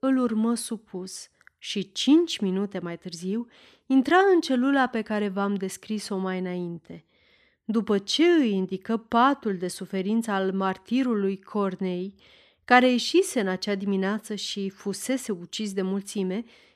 îl urmă supus și, cinci minute mai târziu, intra în celula pe care v-am descris-o mai înainte. După ce îi indică patul de suferință al martirului Cornei, care ieșise în acea dimineață și fusese ucis de mulțime,